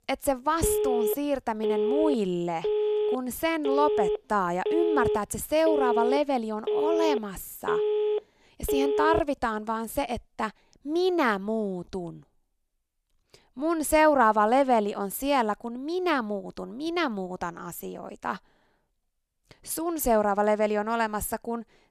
Että se vastuun siirtäminen muille, kun sen lopettaa ja ymmärtää, että se seuraava leveli on olemassa. Ja siihen tarvitaan vaan se, että minä muutun. Mun seuraava leveli on siellä, kun minä muutun, minä muutan asioita. Sun seuraava leveli on olemassa, kun